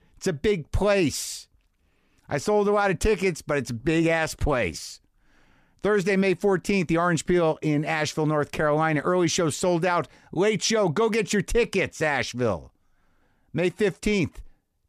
It's a big place. I sold a lot of tickets, but it's a big ass place. Thursday, May 14th, the Orange Peel in Asheville, North Carolina. Early show sold out. Late show. Go get your tickets, Asheville. May 15th,